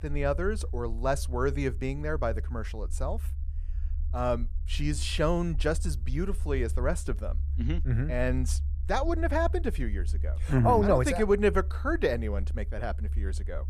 than the others or less worthy of being there by the commercial itself um she's shown just as beautifully as the rest of them mm-hmm. and that wouldn't have happened a few years ago. Mm-hmm. Oh, no. I don't exactly. think it wouldn't have occurred to anyone to make that happen a few years ago.